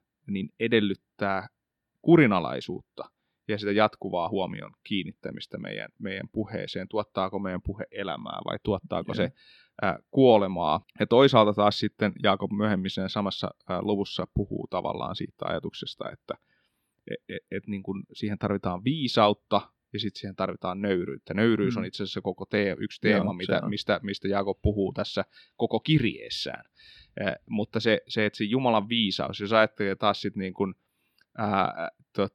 niin edellyttää kurinalaisuutta ja sitä jatkuvaa huomion kiinnittämistä meidän, meidän puheeseen, tuottaako meidän puhe elämää vai tuottaako mm-hmm. se ää, kuolemaa. Ja toisaalta taas sitten Jaakob myöhemmin samassa ää, luvussa puhuu tavallaan siitä ajatuksesta, että et, et, et, et niin kuin siihen tarvitaan viisautta, ja sitten siihen tarvitaan nöyryyttä. Nöyryys mm-hmm. on itse asiassa koko teema, yksi teema, Jaan, mitä, mistä, mistä Jaakob puhuu tässä koko kirjeessään. Eh, mutta se, se, että se Jumalan viisaus, jos ajattelee taas sitten niin kuin,